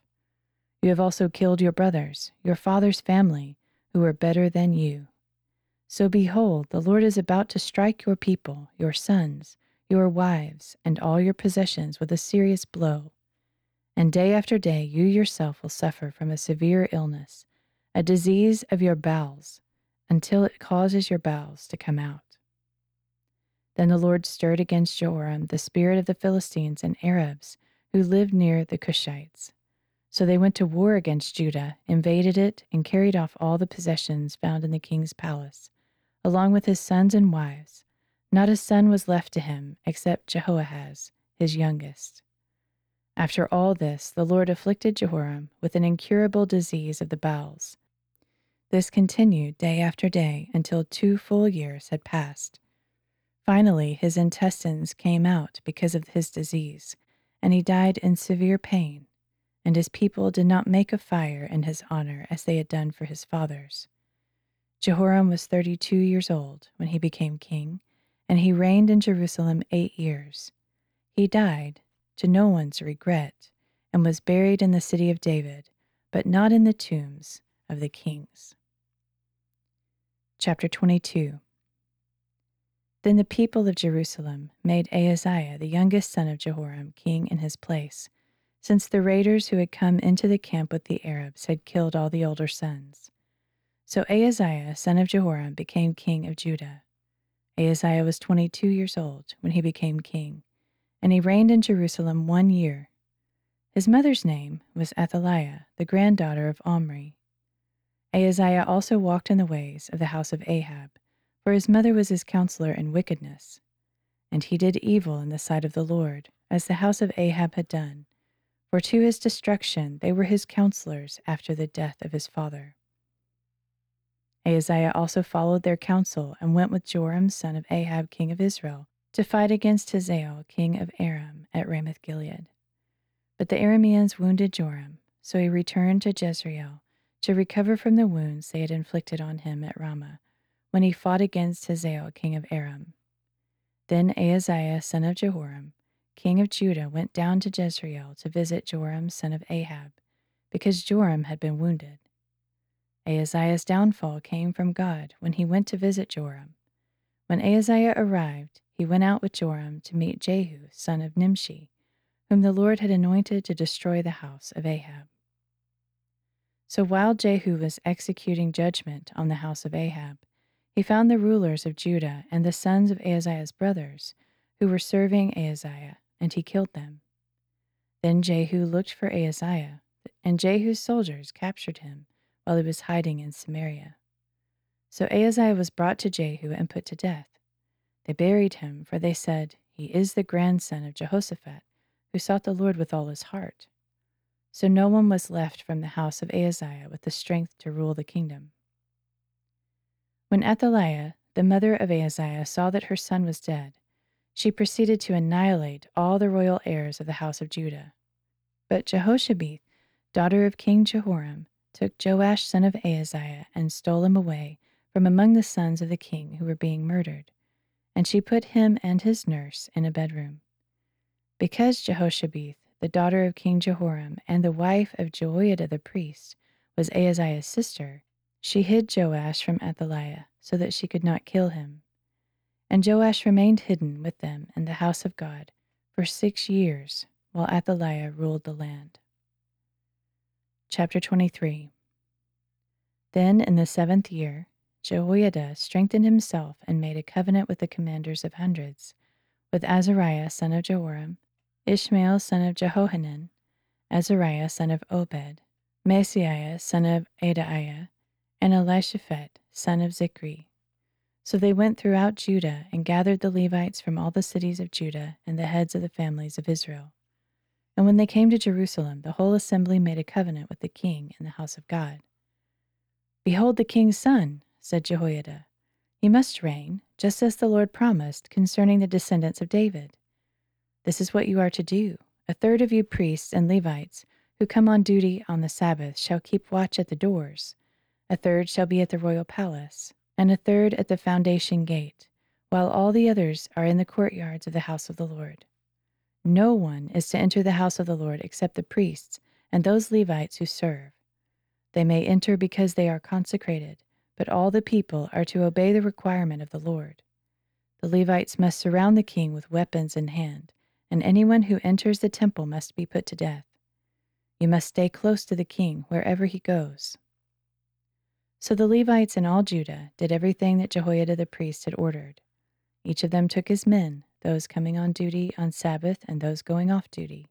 You have also killed your brothers, your father's family, who were better than you. So behold, the Lord is about to strike your people, your sons, your wives, and all your possessions with a serious blow. And day after day you yourself will suffer from a severe illness, a disease of your bowels, until it causes your bowels to come out. Then the Lord stirred against Joram the spirit of the Philistines and Arabs who lived near the Cushites. So they went to war against Judah, invaded it, and carried off all the possessions found in the king's palace. Along with his sons and wives, not a son was left to him except Jehoahaz, his youngest. After all this, the Lord afflicted Jehoram with an incurable disease of the bowels. This continued day after day until two full years had passed. Finally, his intestines came out because of his disease, and he died in severe pain, and his people did not make a fire in his honor as they had done for his fathers. Jehoram was thirty two years old when he became king, and he reigned in Jerusalem eight years. He died, to no one's regret, and was buried in the city of David, but not in the tombs of the kings. Chapter 22 Then the people of Jerusalem made Ahaziah, the youngest son of Jehoram, king in his place, since the raiders who had come into the camp with the Arabs had killed all the older sons. So Ahaziah son of Jehoram became king of Judah. Ahaziah was twenty two years old when he became king, and he reigned in Jerusalem one year. His mother's name was Athaliah, the granddaughter of Omri. Ahaziah also walked in the ways of the house of Ahab, for his mother was his counselor in wickedness. And he did evil in the sight of the Lord, as the house of Ahab had done, for to his destruction they were his counselors after the death of his father. Ahaziah also followed their counsel and went with Joram, son of Ahab, king of Israel, to fight against Hazael, king of Aram, at Ramoth Gilead. But the Arameans wounded Joram, so he returned to Jezreel to recover from the wounds they had inflicted on him at Ramah, when he fought against Hazael, king of Aram. Then Ahaziah, son of Jehoram, king of Judah, went down to Jezreel to visit Joram, son of Ahab, because Joram had been wounded. Ahaziah's downfall came from God when he went to visit Joram. When Ahaziah arrived, he went out with Joram to meet Jehu son of Nimshi, whom the Lord had anointed to destroy the house of Ahab. So while Jehu was executing judgment on the house of Ahab, he found the rulers of Judah and the sons of Ahaziah's brothers who were serving Ahaziah, and he killed them. Then Jehu looked for Ahaziah, and Jehu's soldiers captured him while he was hiding in Samaria. So Ahaziah was brought to Jehu and put to death. They buried him, for they said, He is the grandson of Jehoshaphat, who sought the Lord with all his heart. So no one was left from the house of Ahaziah with the strength to rule the kingdom. When Athaliah, the mother of Ahaziah, saw that her son was dead, she proceeded to annihilate all the royal heirs of the house of Judah. But Jehoshabith, daughter of King Jehoram, took Joash son of Ahaziah and stole him away from among the sons of the king who were being murdered, and she put him and his nurse in a bedroom. Because Jehoshabith, the daughter of King Jehoram and the wife of Jehoiada the priest, was Ahaziah's sister, she hid Joash from Athaliah so that she could not kill him. And Joash remained hidden with them in the house of God for six years while Athaliah ruled the land. Chapter 23 Then in the seventh year, Jehoiada strengthened himself and made a covenant with the commanders of hundreds, with Azariah son of Jehoram, Ishmael son of Jehohanan, Azariah son of Obed, Messiah son of Adaiah, and Elishaphet son of Zikri. So they went throughout Judah and gathered the Levites from all the cities of Judah and the heads of the families of Israel and when they came to jerusalem the whole assembly made a covenant with the king in the house of god behold the king's son said jehoiada he must reign just as the lord promised concerning the descendants of david this is what you are to do a third of you priests and levites who come on duty on the sabbath shall keep watch at the doors a third shall be at the royal palace and a third at the foundation gate while all the others are in the courtyards of the house of the lord no one is to enter the house of the Lord except the priests and those Levites who serve. They may enter because they are consecrated, but all the people are to obey the requirement of the Lord. The Levites must surround the king with weapons in hand, and anyone who enters the temple must be put to death. You must stay close to the king wherever he goes. So the Levites in all Judah did everything that Jehoiada the priest had ordered. Each of them took his men those coming on duty on Sabbath and those going off duty.